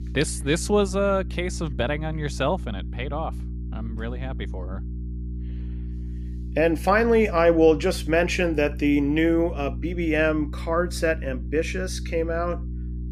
this this was a case of betting on yourself, and it paid off. I'm really happy for her. And finally, I will just mention that the new uh, BBM card set, Ambitious, came out.